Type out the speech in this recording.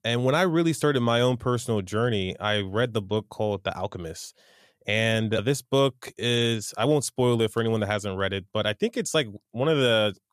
And when I really started my own personal journey, I read the book called The Alchemist. And this book is I won't spoil it for anyone that hasn't read it, but I think it's like one of the